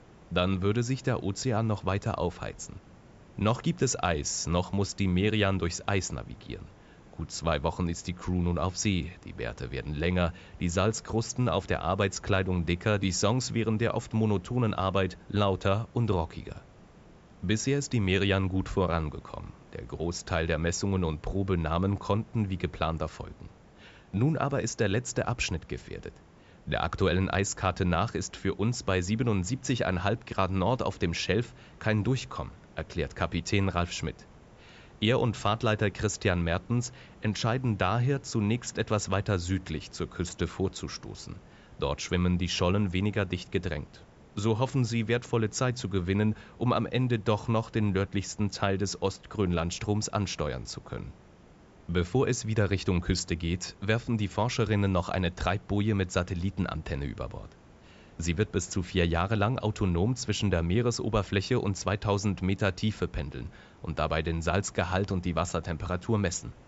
Dann würde sich der Ozean noch weiter aufheizen. Noch gibt es Eis, noch muss die Merian durchs Eis navigieren. Gut zwei Wochen ist die Crew nun auf See, die Bärte werden länger, die Salzkrusten auf der Arbeitskleidung dicker, die Songs während der oft monotonen Arbeit lauter und rockiger. Bisher ist die Merian gut vorangekommen. Der Großteil der Messungen und Probenahmen konnten wie geplant erfolgen. Nun aber ist der letzte Abschnitt gefährdet. Der aktuellen Eiskarte nach ist für uns bei 77,5 Grad Nord auf dem Schelf kein Durchkommen, erklärt Kapitän Ralf Schmidt. Er und Fahrtleiter Christian Mertens entscheiden daher zunächst etwas weiter südlich zur Küste vorzustoßen, dort schwimmen die Schollen weniger dicht gedrängt. So hoffen sie, wertvolle Zeit zu gewinnen, um am Ende doch noch den nördlichsten Teil des Ostgrönlandstroms ansteuern zu können. Bevor es wieder Richtung Küste geht, werfen die Forscherinnen noch eine Treibboje mit Satellitenantenne über Bord. Sie wird bis zu vier Jahre lang autonom zwischen der Meeresoberfläche und 2000 Meter Tiefe pendeln und dabei den Salzgehalt und die Wassertemperatur messen.